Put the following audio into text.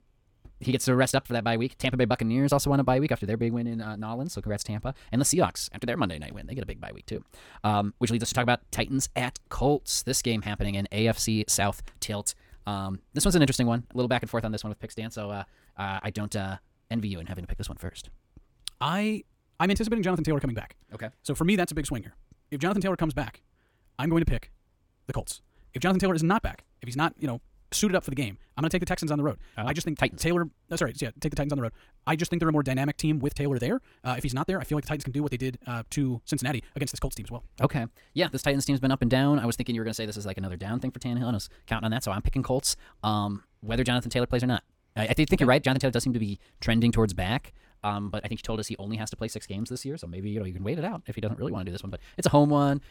Um, He gets to rest up for that bye week. Tampa Bay Buccaneers also won a bye week after their big win in uh, Nolan, so congrats, Tampa. And the Seahawks after their Monday night win. They get a big bye week, too. Um, which leads us to talk about Titans at Colts. This game happening in AFC South Tilt. Um, this one's an interesting one. A little back and forth on this one with picks, Dan. So uh, uh, I don't uh, envy you in having to pick this one first. I I'm anticipating Jonathan Taylor coming back. Okay. So for me, that's a big swing here. If Jonathan Taylor comes back, I'm going to pick the Colts. If Jonathan Taylor is not back, if he's not you know suited up for the game, I'm going to take the Texans on the road. Uh, I just think Titans Taylor. Uh, sorry, yeah, take the Titans on the road. I just think they're a more dynamic team with Taylor there. Uh, if he's not there, I feel like the Titans can do what they did uh, to Cincinnati against this Colts team as well. Okay. Yeah, this Titans team has been up and down. I was thinking you were going to say this is like another down thing for Tannehill, and I was counting on that, so I'm picking Colts. Um, whether Jonathan Taylor plays or not. I, I th- think okay. you're right. Jonathan Taylor does seem to be trending towards back. Um, but I think he told us he only has to play six games this year. So maybe, you know, you can wait it out if he doesn't really want to do this one. But it's a home one.